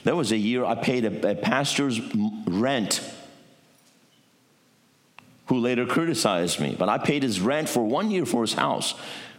There was a year I paid a, a pastor's rent who later criticized me. But I paid his rent for one year for his house